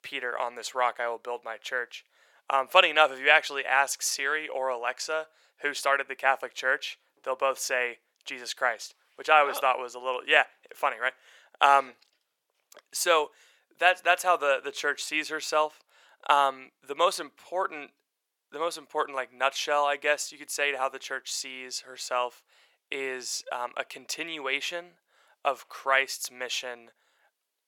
"Peter, on this rock I will build my church." Um, funny enough, if you actually ask Siri or Alexa who started the Catholic Church, they'll both say Jesus Christ, which I always oh. thought was a little yeah funny, right? Um, so that's, that's how the, the church sees herself. Um, the most important, the most important like nutshell, I guess you could say to how the church sees herself is um, a continuation of Christ's mission